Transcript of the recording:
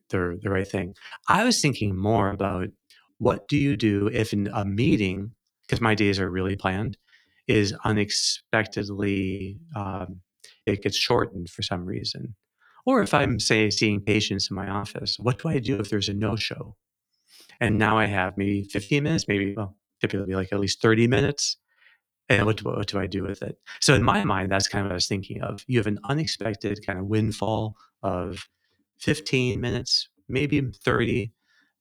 they're the right thing. I was thinking more about what do you do if in a meeting because my days are really planned is unexpectedly um, it gets shortened for some reason, or if I'm say seeing patients in my office, what do I do if there's a no show, and now I have maybe fifteen minutes, maybe well typically it'll be like at least thirty minutes, and what, what, what do I do with it? So in my mind, that's kind of what I was thinking of you have an unexpected kind of windfall of 15 minutes maybe